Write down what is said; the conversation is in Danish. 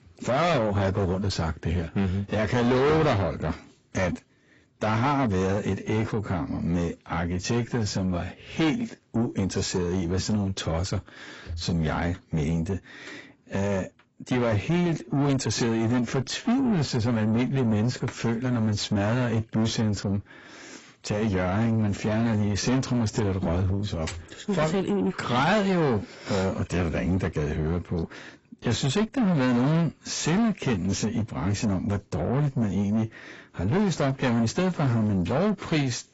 40 år har jeg gået rundt og sagt det her. Mm-hmm. Jeg kan love dig, Holger, at der har været et ekokammer med arkitekter, som var helt uinteresserede i, hvad sådan nogle tosser, som jeg mente. De var helt uinteresserede i den fortvivlelse, som almindelige mennesker føler, når man smadrer et bycentrum tag man fjerner lige centrum og stiller et rådhus op. Skal Folk ind i græd jo, og det er der ingen, der gad høre på. Jeg synes ikke, der har været nogen selverkendelse i branchen om, hvor dårligt man egentlig har løst opgaven. I stedet for har man lovprist